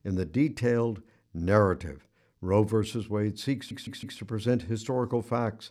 in the detailed narrative. Roe vs. Wade seeks to present historical facts